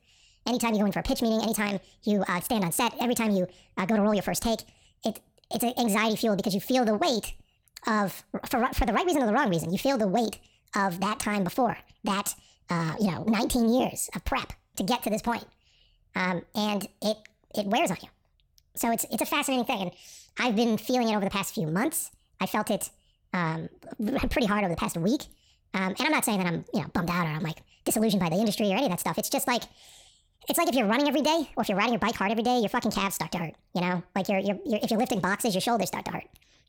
Anytime you go in for a pitch meeting, anytime you uh, stand on set, every time you uh, go to roll your first take, it it's an anxiety fueled because you feel the weight of for for the right reason or the wrong reason. You feel the weight of that time before that. Uh, you know 19 years of prep to get to this point um, and it it wears on you so it's it's a fascinating thing and i've been feeling it over the past few months i felt it um, pretty hard over the past week um, and i'm not saying that i'm you know bummed out or i'm like disillusioned by the industry or any of that stuff it's just like it's like if you're running every day or if you're riding your bike hard every day, your fucking calves start to hurt, you know, like you're, you're, you're, if you're lifting boxes, your shoulders start to hurt.